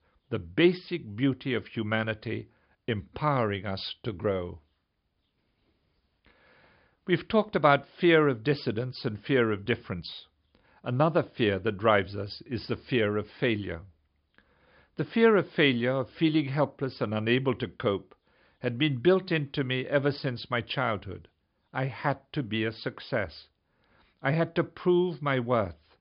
the basic beauty of humanity, empowering us to grow. We've talked about fear of dissidence and fear of difference. Another fear that drives us is the fear of failure. The fear of failure, of feeling helpless and unable to cope, had been built into me ever since my childhood. I had to be a success. I had to prove my worth.